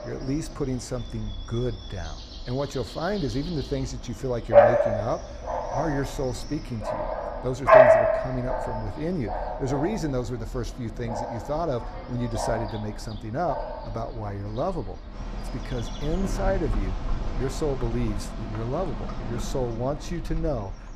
You're at least putting something good down. And what you'll find is even the things that you feel like you're making up are your soul speaking to you. Those are things that are coming up from within you. There's a reason those were the first few things that you thought of when you decided to make something up about why you're lovable. It's because inside of you, your soul believes that you're lovable. Your soul wants you to know